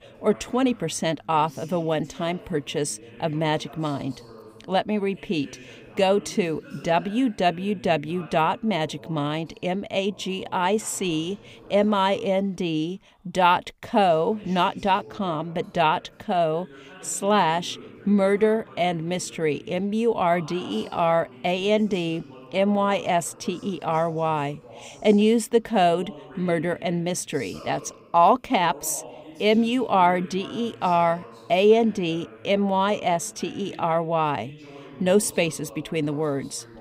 or 20% off of a one-time purchase of magic mind let me repeat go to www.magicmind-m-a-g-i-c-m-i-n-d dot co not com but dot co slash murder and mystery m-u-r-d-e-r-a-n-d M Y S T E R Y, and use the code Murder and Mystery. That's all caps, M U R D E R A N D, M Y S T E R Y. No spaces between the words.